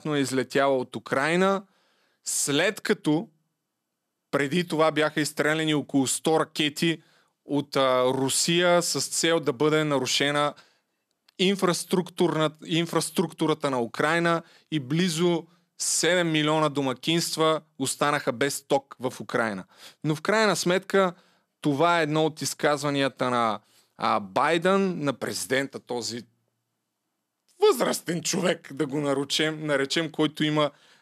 е излетяла от Украина, след като преди това бяха изстрелени около 100 ракети от а, Русия с цел да бъде нарушена инфраструктурата на Украина и близо 7 милиона домакинства останаха без ток в Украина. Но в крайна сметка това е едно от изказванията на а, Байден, на президента, този възрастен човек да го наречем, наречем който има